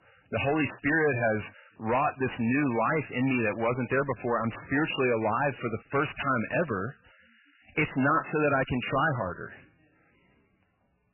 The Holy Spirit has wrought this new life in me that wasn't there before. I'm spiritually alive for the first time ever. It's not so that I can try harder.